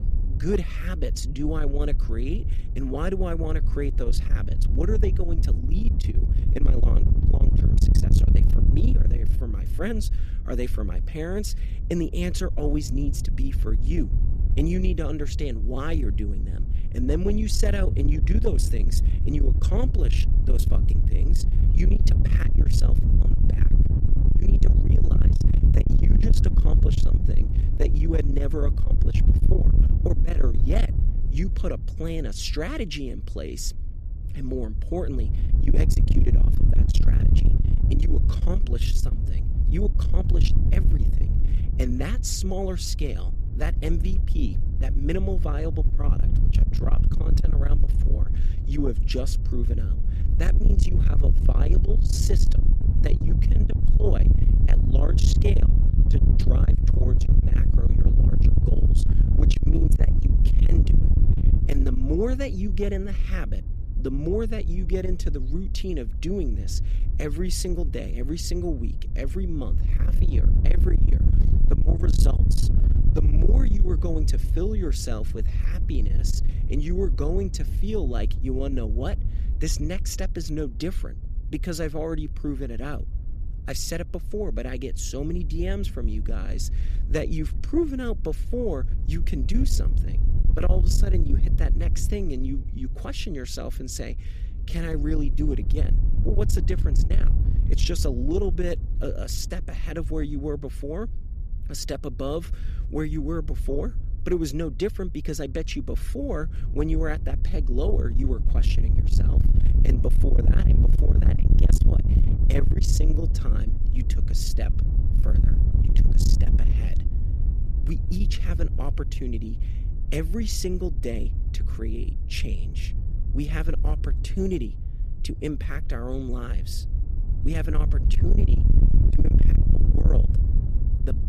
good habits do i want to create and why do i want to create those habits what are they going to lead to in my long long term success are they for me are they for my friends are they for my parents and the answer always needs to be for you and you need to understand why you're doing them and then when you set out and you do those things and you accomplish those fucking things you need to pat yourself on the back you need to realize that you just accomplished something that you had never accomplished before. Or better yet, you put a plan, a strategy in place. And more importantly, you executed off of that strategy and you accomplished something. You accomplished everything. And that smaller scale, that MVP, that minimal viable product, which I've dropped content around before, you have just proven out. That means you have a viable system. That you can deploy at large scale to drive towards your macro, your larger goals, which means that you can do it. And the more that you get in the habit, the more that you get into the routine of doing this every single day, every single week, every month, half a year, every year, the more results, the more you are going to fill yourself with happiness and you are going to feel like you want to know what? This next step is no different. Because I've already proven it out. I've said it before, but I get so many DMs from you guys that you've proven out before you can do something. But all of a sudden you hit that next thing and you you question yourself and say, can I really do it again? Well, what's the difference now? It's just a little bit a, a step ahead of where you were before, a step above where you were before. But it was no different because I bet you before, when you were at that peg lower, you were questioning yourself. And before that, and before that. And guess what? Every single time you took a step further, you took a step ahead. We each have an opportunity every single day to create change. We have an opportunity to impact our own lives. We have an opportunity to impact the world. The